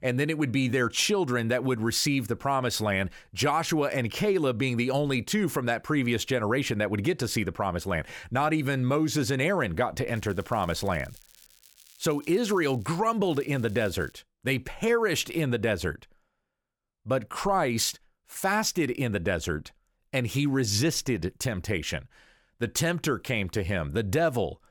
and then it would be their children that would receive the promised land. Joshua and Caleb being the only two from that previous generation that would get to see the promised land. Not even Moses and Aaron got to enter the promised land. So Israel grumbled in the desert, they perished in the desert. But Christ. Fasted in the desert and he resisted temptation. The tempter came to him, the devil,